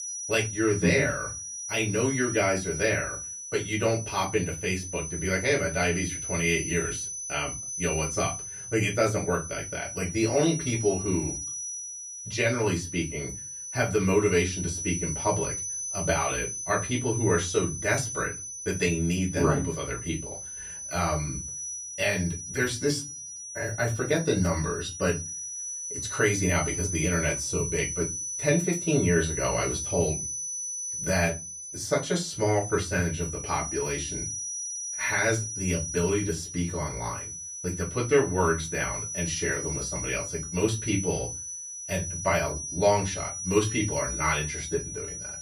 Like you're there, mm-hmm. I know your guys are there, but you don't pop into Facebook to be like, hey "I have had diabetes for 28 years, um, yo, what's up?" Like it doesn't work like that. Like the only people who, generally speaking, have the motivation to speak in public about it are people who are so desperate. That they need the right. help of other people. Um, and there's this I forget the numbers, but it's crazy now because the internet's so big. But 10, 15 years ago, I was told that such a small percentage of the population has the ability to speak online, like to put their words down and share them with somebody else. Like most people, and by a long shot, most people are not interested in doing that.